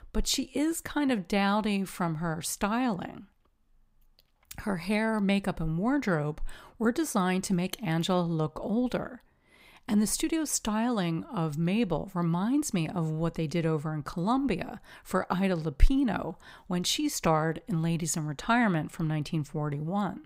but she is kind of dowdy from her styling. Her hair, makeup, and wardrobe were designed to make Angela look older, and the studio styling of Mabel reminds me of what they did over in Colombia for Ida Lupino when she starred in Ladies in Retirement from 1941.